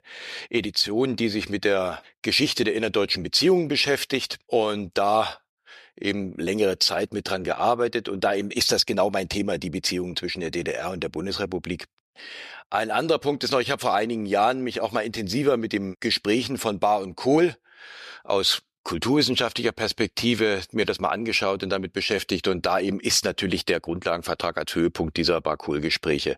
Edition, die sich mit der Geschichte der innerdeutschen Beziehungen beschäftigt und da eben längere Zeit mit dran gearbeitet und da eben ist das genau mein Thema, die Beziehungen zwischen der DDR und der Bundesrepublik. Ein anderer Punkt ist noch, ich habe vor einigen Jahren mich auch mal intensiver mit den Gesprächen von Bar und Kohl aus kulturwissenschaftlicher Perspektive mir das mal angeschaut und damit beschäftigt und da eben ist natürlich der Grundlagenvertrag als Höhepunkt dieser bar kohl gespräche